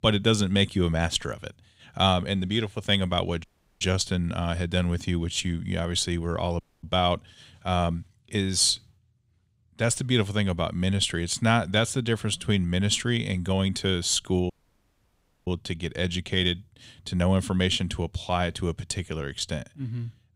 but it doesn't make you a master of it um, and the beautiful thing about what Justin uh, had done with you which you, you obviously were all about um, is that's the beautiful thing about ministry it's not that's the difference between ministry and going to school to get educated to know information to apply it to a particular extent. Mm-hmm